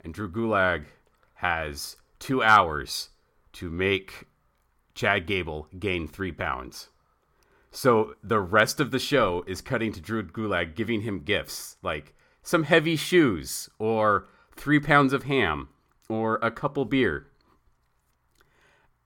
And Drew Gulag has two hours to make Chad Gable gain three pounds. So the rest of the show is cutting to Drew Gulag giving him gifts like some heavy shoes, or three pounds of ham, or a couple beer.